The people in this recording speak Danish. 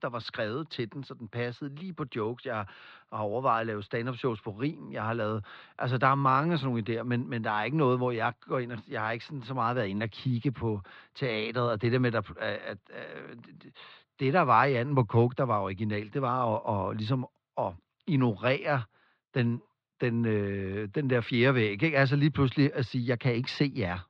der var skrevet til den, så den passede lige på jokes. Jeg har overvejet at lave stand-up shows på rim. Jeg har lavet... Altså, der er mange sådan nogle idéer, men, men der er ikke noget, hvor jeg går ind og... Jeg har ikke sådan så meget været inde og kigge på teatret, og det der med, at... at, at, at, at, at det, der var i anden på Coke, der var originalt, det var at, at, at, ligesom at ignorere den den, øh, den der fjerde væg, ikke? Altså lige pludselig at sige, jeg kan ikke se jer.